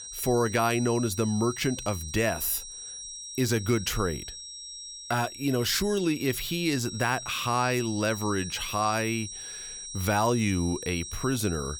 for a guy known as the merchant of death, is a good trade, uh, you know. Surely, if he is that high leverage, high value, a prisoner,